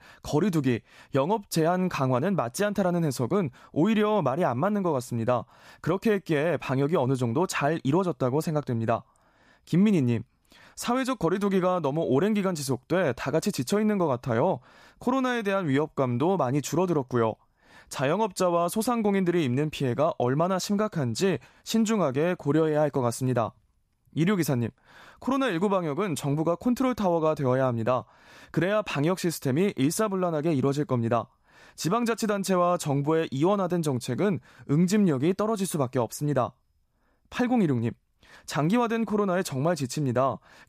거리두기, 영업 제한 강화는 맞지 않다라는 해석은 오히려 말이 안 맞는 것 같습니다. 그렇게 했기에 방역이 어느 정도 잘 이루어졌다고 생각됩니다. 김민희님. 사회적 거리두기가 너무 오랜 기간 지속돼 다 같이 지쳐 있는 것 같아요. 코로나에 대한 위협감도 많이 줄어들었고요. 자영업자와 소상공인들이 입는 피해가 얼마나 심각한지 신중하게 고려해야 할것 같습니다. 16기사님, 코로나 19 방역은 정부가 컨트롤 타워가 되어야 합니다. 그래야 방역 시스템이 일사불란하게 이뤄질 겁니다. 지방자치단체와 정부의 이원화된 정책은 응집력이 떨어질 수밖에 없습니다. 8016님 장기화된 코로나에 정말 지칩니다.